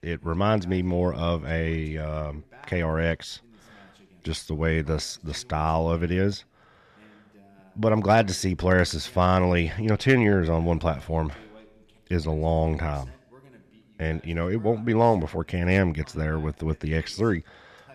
it reminds me more of a um KRX just the way this the style of it is. But I'm glad to see Polaris is finally, you know, 10 years on one platform is a long time. And you know it won't be long before Can Am gets there with, with the X3,